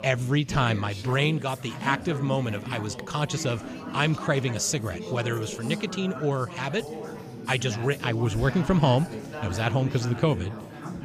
Every time my brain got the active moment of I was conscious of I'm craving a cigarette, whether it was for nicotine or habit. I just re- I was working from home and I was at home because of the COVID.